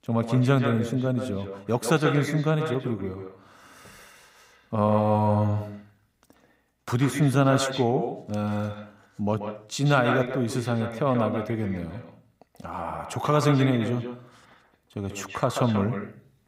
정말 긴장되는 순간이죠. 역사적인 순간이죠. 그리고요 어. 부디 순산하시고. 에, 멋진 아이가 또이 세상에 태어나게 되겠네요 아, 조카가 생기네요, 그죠? 제가 축하 선물